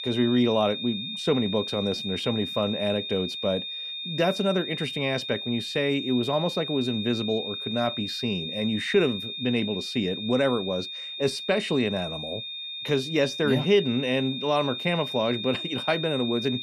we read a lot of we so many books on this, and there's so many fun anecdotes. But that's another interesting aspect. When you say it was almost like it was invisible or could not be seen, and you should have been able to see it, whatever it was, especially an animal, because yes, they're yeah. hidden and a lot of them are camouflaged. But you know, I've been in the woods, and